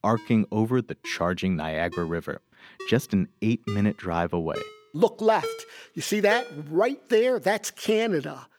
arcing over the charging Niagara River, just an eight minute drive away. Look left. You see that right there? That's Canada.